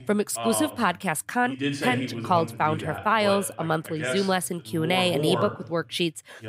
From exclusive podcast content called Found Her Files, a monthly Zoom lesson Q and A, an ebook with worksheets,